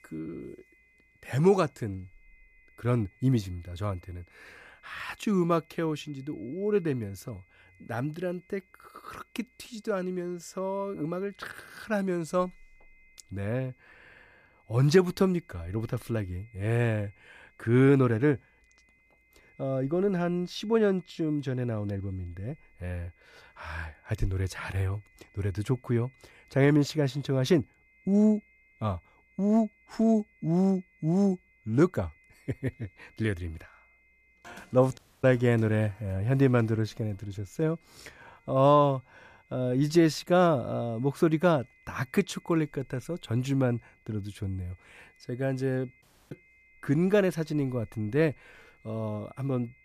그 대모 같은 그런 이미지입니다, 저한테는. 아주 음악해오신지도 오래되면서, 남들한테 그렇게 튀지도 않으면서, 음악을 잘 하면서, 네. 언제부터입니까? 이러부터 플래기. 예. 그 노래를, 어, 이거는 한 15년쯤 전에 나온 앨범인데, 예. 하여튼 노래 잘해요. 노래도 좋고요. 장혜민씨가 신청하신 우, 아, 우, 후, 우, 우, 르까 들려드립니다. 러브 래의 노래 예, 현대 만들어 시간에 들으셨어요? 어, 어, 이지혜 씨가 어, 목소리가 다크 초콜릿 같아서 전주만 들어도 좋네요. 제가 이제 비교적 근간의 사진인 것 같은데 어 한번